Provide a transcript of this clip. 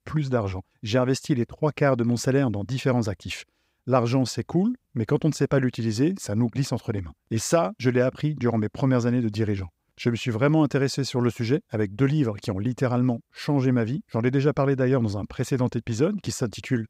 plus d'argent. J'ai investi les trois quarts de mon salaire dans différents actifs. L'argent, c'est cool, mais quand on ne sait pas l'utiliser, ça nous glisse entre les mains. Et ça, je l'ai appris durant mes premières années de dirigeant. Je me suis vraiment intéressé sur le sujet avec deux livres qui ont littéralement changé ma vie. J'en ai déjà parlé d'ailleurs dans un précédent épisode qui s'intitule